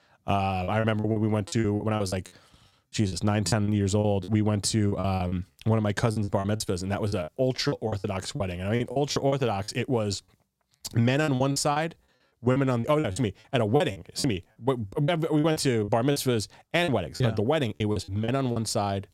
Uh, I remember when we went to when I was like. Jesus, nine, 10 years old, we went to, um, one of my cousins bar mitzvahs and that was an ultra Orthodox wedding. And I mean, ultra Orthodox, it was men on one side, women on the, oh no, excuse me, at a wedding. Excuse me. We, we went to bar mitzvahs and weddings, yeah. but at the wedding, it was men on one side,